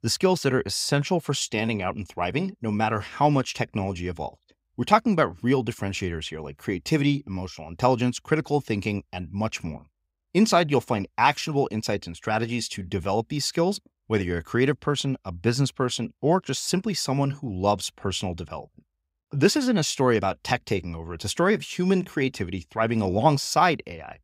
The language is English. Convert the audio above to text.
the skills that are essential for standing out and thriving, no matter how much technology evolves. We're talking about real differentiators here, like creativity, emotional intelligence, critical thinking, and much more. Inside, you'll find actionable insights and strategies to develop these skills, whether you're a creative person, a business person, or just simply someone who loves personal development. This isn't a story about tech taking over. It's a story of human creativity thriving alongside AI.